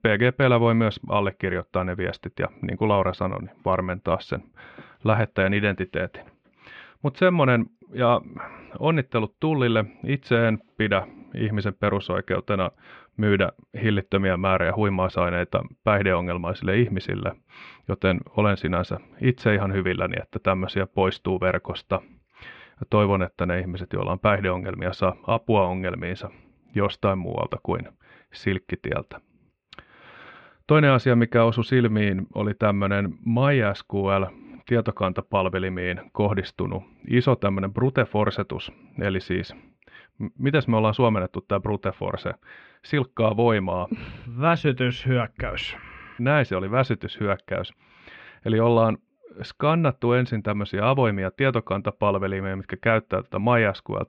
PGPllä voi myös allekirjoittaa ne viestit ja niin kuin Laura sanoi, niin varmentaa sen lähettäjän identiteetin. Mutta semmoinen ja onnittelut tullille. Itse en pidä ihmisen perusoikeutena myydä hillittömiä määriä huimaisaineita päihdeongelmaisille ihmisille, joten olen sinänsä itse ihan hyvilläni, että tämmöisiä poistuu verkosta ja toivon, että ne ihmiset, joilla on päihdeongelmia, saa apua ongelmiinsa jostain muualta kuin silkkitieltä. Toinen asia, mikä osui silmiin, oli tämmöinen mysql tietokantapalvelimiin kohdistunut iso tämmöinen bruteforsetus, eli siis, mitäs me ollaan suomennettu tämä bruteforse, silkkaa voimaa. Väsytyshyökkäys. Näin se oli, väsytyshyökkäys. Eli ollaan Skannattu ensin tämmöisiä avoimia tietokantapalvelimia, mitkä käyttää tätä majaskua